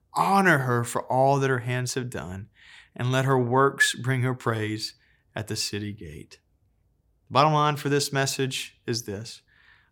Honor her for all that her hands have done, and let her works bring her praise at the city gate. Bottom line for this message is this